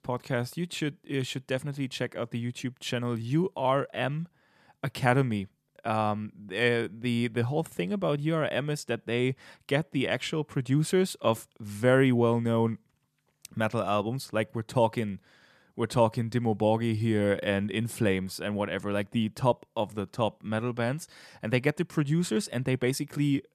podcast you should you should definitely check out the YouTube channel URM Academy. Um, the the the whole thing about URM is that they get the actual producers of very well known metal albums like we're talking we're talking Dimmu here and In Flames and whatever like the top of the top metal bands and they get the producers and they basically